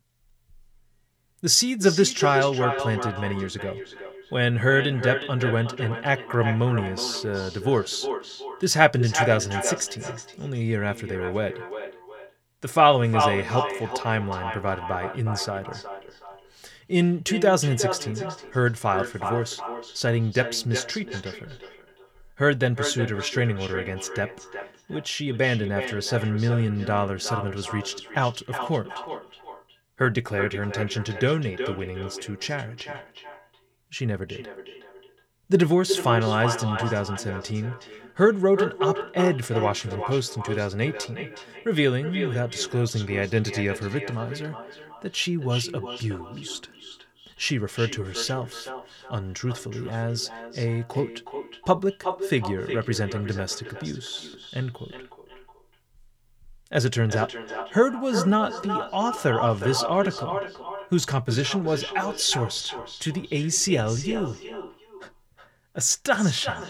The seeds of this trial were planted many years ago, when Heard and Depp underwent an acrimonious uh, divorce. This happened in 2016, only a year after they were wed. The following is a helpful timeline provided by Insider. In 2016, Heard filed for divorce, citing Depp's mistreatment of her. Heard then pursued a restraining order against Depp, which she abandoned after a $7 million settlement was reached out of court. Heard declared her intention to donate the winnings to charity. She never did. The divorce finalized in 2017, Heard wrote an op-ed for The Washington Post in 2018, revealing, without disclosing the identity of her victimizer, that she was abused she referred to herself untruthfully as a quote public figure representing domestic abuse end quote. as it turns out Heard was not the author of this article whose composition was outsourced to the aclu. astonishing